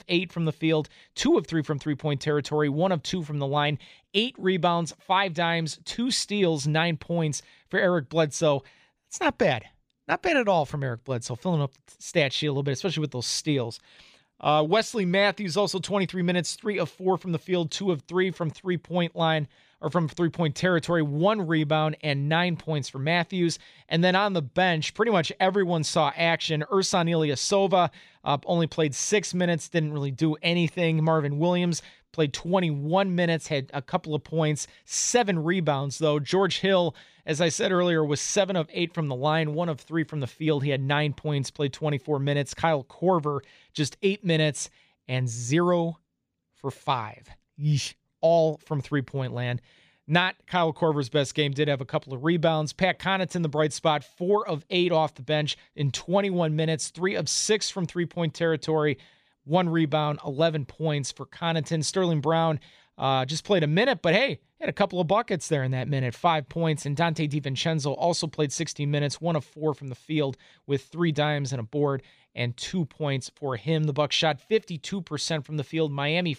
eight from the field, two of three from three point territory, one of two from the line. Eight rebounds, five dimes, two steals, nine points for Eric Bledsoe. It's not bad. Not bad at all from Eric Bledsoe, filling up the t- stat sheet a little bit, especially with those steals. Uh, wesley matthews also 23 minutes three of four from the field two of three from three point line or from three point territory one rebound and nine points for matthews and then on the bench pretty much everyone saw action ursan ilyasova uh, only played six minutes didn't really do anything marvin williams played 21 minutes had a couple of points 7 rebounds though George Hill as i said earlier was 7 of 8 from the line 1 of 3 from the field he had 9 points played 24 minutes Kyle Korver just 8 minutes and 0 for 5 Yeesh. all from three point land not Kyle Korver's best game did have a couple of rebounds Pat Connaughton the bright spot 4 of 8 off the bench in 21 minutes 3 of 6 from three point territory one rebound, 11 points for Conanton. Sterling Brown. Uh, just played a minute, but hey, had a couple of buckets there in that minute, five points. And Dante DiVincenzo also played 16 minutes, one of four from the field, with three dimes and a board, and two points for him. The Bucks shot 52% from the field. Miami